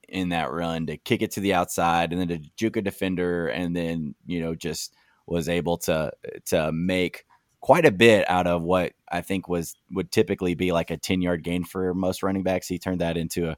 in that run to kick it to the outside and then to juke a defender and then you know just was able to to make quite a bit out of what i think was would typically be like a 10 yard gain for most running backs he turned that into a